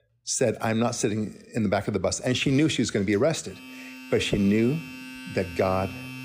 Said, I'm not sitting in the back of the bus. And she knew she was going to be arrested, but she knew that God